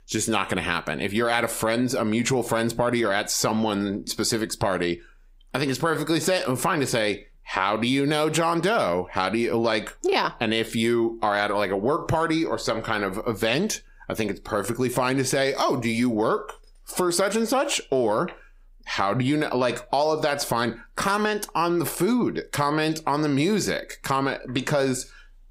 just not gonna happen. If you're at a friend's a mutual friends party or at someone specifics party, I think it's perfectly sa- and fine to say, how do you know John Doe? How do you like yeah, and if you are at like a work party or some kind of event, I think it's perfectly fine to say, oh, do you work for such and such or, how do you know like all of that's fine comment on the food comment on the music comment because